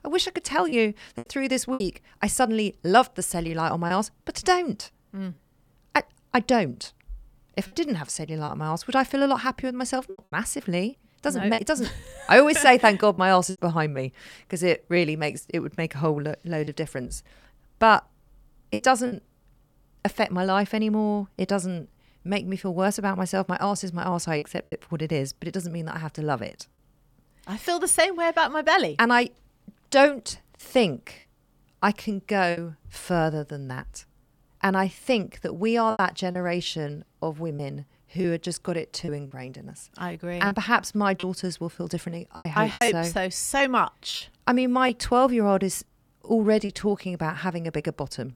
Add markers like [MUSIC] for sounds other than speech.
I wish I could tell you that through this week I suddenly loved the cellulite on my ass, but I don't. Mm. I I don't. If I didn't have cellulite on my ass, would I feel a lot happier with myself? Not massively. Doesn't nope. make, it doesn't, I always [LAUGHS] say, thank God my ass is behind me because it really makes, it would make a whole lo- load of difference. But it doesn't affect my life anymore. It doesn't make me feel worse about myself. My ass is my ass. I accept it for what it is, but it doesn't mean that I have to love it. I feel the same way about my belly. And I don't think I can go further than that. And I think that we are that generation of women who had just got it too ingrained in us. I agree. And perhaps my daughters will feel differently. I hope I hope so. So, so much. I mean, my twelve year old is already talking about having a bigger bottom.